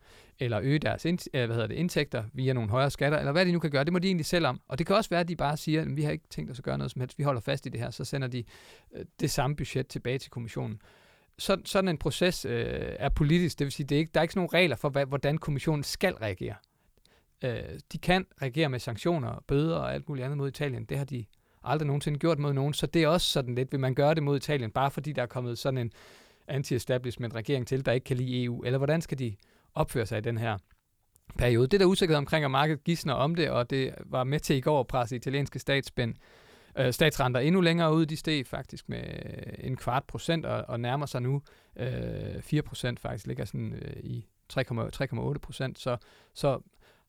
eller øge deres indtægter via nogle højere skatter, eller hvad de nu kan gøre, det må de egentlig selv om. Og det kan også være, at de bare siger, at vi har ikke tænkt os at gøre noget som helst, vi holder fast i det her, så sender de øh, det samme budget tilbage til kommissionen. Sådan, sådan en proces øh, er politisk, det vil sige, at der er ikke er nogen regler for, hvad, hvordan kommissionen skal reagere. Øh, de kan reagere med sanktioner, bøder og alt muligt andet mod Italien. Det har de aldrig nogensinde gjort mod nogen, så det er også sådan lidt, vil man gøre det mod Italien, bare fordi der er kommet sådan en anti-establishment-regering til, der ikke kan lide EU. Eller hvordan skal de opføre sig i den her periode? Det, der er omkring, at markedet om det, og det var med til i går at presse italienske statsbind, Uh, Statsren, der er endnu længere ud de steg faktisk med uh, en kvart procent og, og nærmer sig nu uh, 4 procent, faktisk ligger sådan uh, i 3,8 procent, så, så